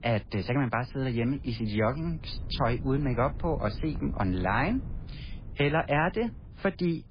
at så kan man bare sidde derhjemme i sit joggingtøj uden make op på og se dem online? Eller er det fordi,